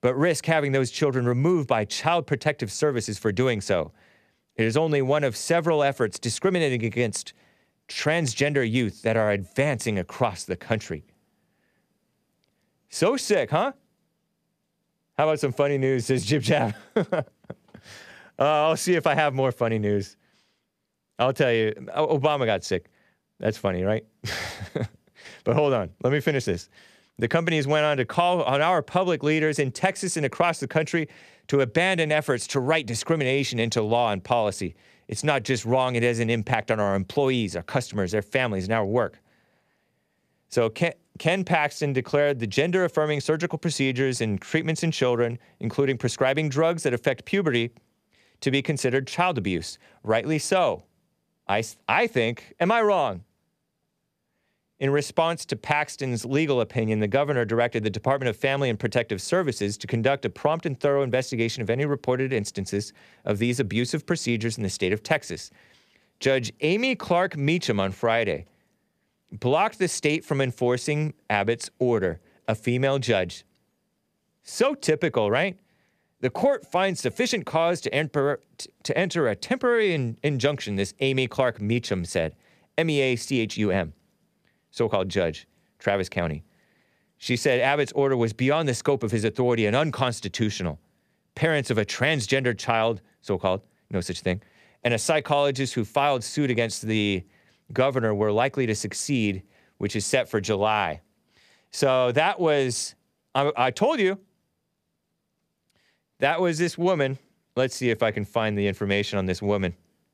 But risk having those children removed by Child Protective Services for doing so. It is only one of several efforts discriminating against transgender youth that are advancing across the country. So sick, huh? How about some funny news, says Jib Jab? uh, I'll see if I have more funny news. I'll tell you, Obama got sick. That's funny, right? but hold on. Let me finish this. The companies went on to call on our public leaders in Texas and across the country to abandon efforts to write discrimination into law and policy. It's not just wrong, it has an impact on our employees, our customers, their families, and our work. So, can't. Ken Paxton declared the gender affirming surgical procedures and treatments in children, including prescribing drugs that affect puberty, to be considered child abuse. Rightly so. I, th- I think, am I wrong? In response to Paxton's legal opinion, the governor directed the Department of Family and Protective Services to conduct a prompt and thorough investigation of any reported instances of these abusive procedures in the state of Texas. Judge Amy Clark Meacham on Friday. Blocked the state from enforcing Abbott's order, a female judge. So typical, right? The court finds sufficient cause to enter a temporary in- injunction, this Amy Clark Meacham said, M E A C H U M, so called judge, Travis County. She said Abbott's order was beyond the scope of his authority and unconstitutional. Parents of a transgender child, so called, no such thing, and a psychologist who filed suit against the Governor were likely to succeed, which is set for July. So that was, I, I told you, that was this woman. Let's see if I can find the information on this woman.